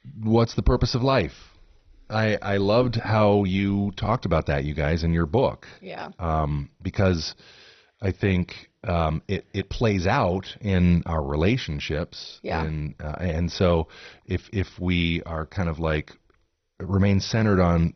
what's the purpose of life? I I loved how you talked about that, you guys, in your book. Yeah. Um, because I think um, it, it plays out in our relationships. Yeah. And uh, and so if if we are kind of like it remains centered on